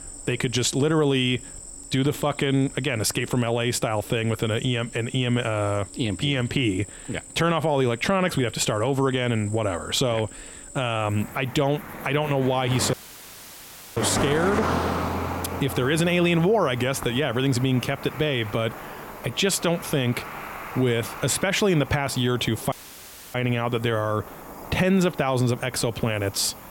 they could just literally do the fucking, again, escape from LA style thing with an, an EM, uh, EMP. EMP. Yeah. Turn off all the electronics. We have to start over again and whatever. So yeah. um, I don't, I don't know why he's so scared. If there is an alien war, I guess that yeah, everything's being kept at bay. But I just don't think, with especially in the past year or two, finding out that there are tens of thousands of exoplanets